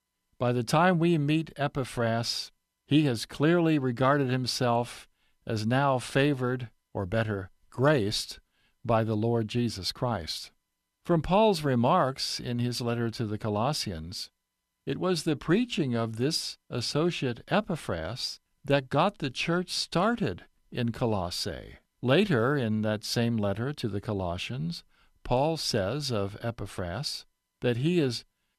By the time we meet Epiphras, he has clearly regarded himself as now favored, or better, graced, by the Lord Jesus Christ. From Paul's remarks in his letter to the Colossians, it was the preaching of this associate Epiphras. That got the church started in Colossae. Later, in that same letter to the Colossians, Paul says of Epaphras that he is